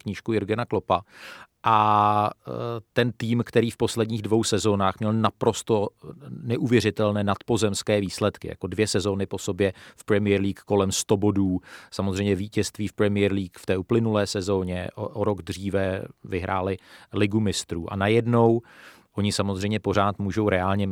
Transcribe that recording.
Jirgena Klopa. A ten tým, který v posledních dvou sezónách měl naprosto neuvěřitelné nadpozemské výsledky. Jako dvě sezóny po sobě, v Premier League kolem 100 bodů. Samozřejmě vítězství v Premier League v té uplynulé sezóně o, o rok dříve vyhráli ligu mistrů a najednou. Oni samozřejmě pořád můžou reálně